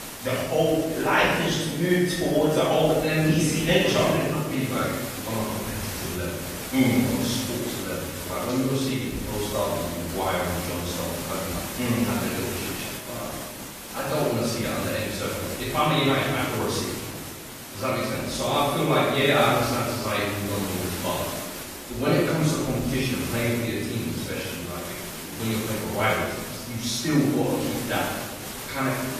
the whole life has just moved towards a whole but then, PC nature. But should it not be like on a competitive level, mm. on a sports level? Like when you're seeing post Darby, Maguire and John Stones hugging up, mm. having a little chit chat, brother, I don't want to see that under any circumstance If I'm a United fan or a City fan, does that make sense? So I feel like, yeah, I understand society moved on and all this, but when it comes to competition and playing for your teams, especially like if when you're playing for rival teams, you still gotta keep that kind of